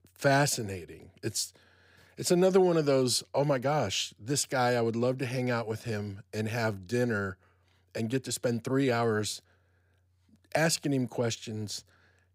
fascinating. It's it's another one of those oh my gosh, this guy I would love to hang out with him and have dinner, and get to spend three hours asking him questions.